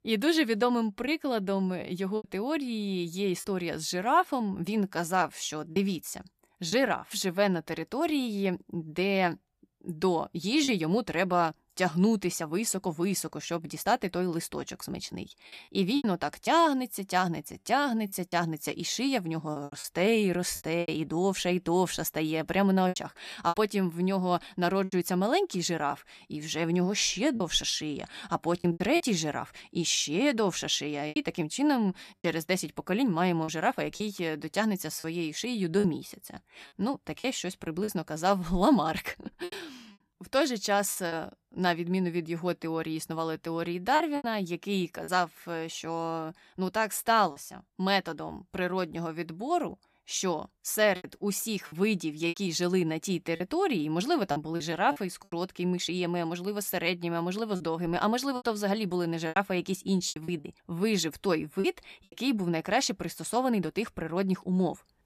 І дуже відомим прикладом його теорії є історія з жирафом. Він казав, що дивіться: жираф живе на території, де до їжі йому треба Тягнутися високо-високо, щоб дістати той листочок смачний. І він отак тягнеться, тягнеться, тягнеться, тягнеться, і шия в нього росте і росте, і довша, і довша стає прямо на очах. А потім в нього народжується маленький жираф, і вже в нього ще довша шия. А потім третій жираф і ще довша шия. І таким чином, через 10 поколінь маємо жирафа, який дотягнеться своєю шиєю до місяця. Ну, таке щось приблизно казав Ламарк. В той же час, на відміну від його теорії, існували теорії Дарвіна, який казав, що ну так сталося методом природнього відбору, що серед усіх видів, які жили на тій території, можливо, там були жирафи з короткими шиями, а можливо, з середніми, а можливо, з довгими, а можливо, то взагалі були не жирафи, а якісь інші види. Вижив той вид, який був найкраще пристосований до тих природних умов.